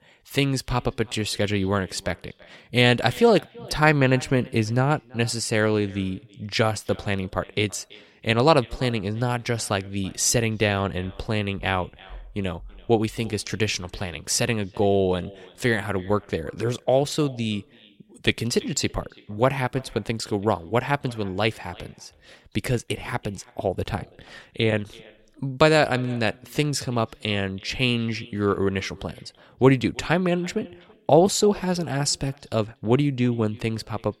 things pop up at your schedule you weren't expecting. And I feel like time management is not necessarily the just the planning part. It's and a lot of planning is not just like the setting down and planning out you know what we think is traditional planning setting a goal and figuring out how to work there there's also the the contingency part what happens when things go wrong what happens when life happens because it happens all the time and by that i mean that things come up and change your initial plans what do you do time management also has an aspect of what do you do when things pop up